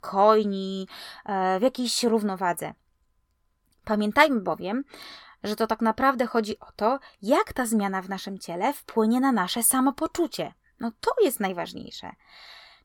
e, w jakiejś równowadze. Pamiętajmy bowiem, że to tak naprawdę chodzi o to, jak ta zmiana w naszym ciele wpłynie na nasze samopoczucie. No to jest najważniejsze.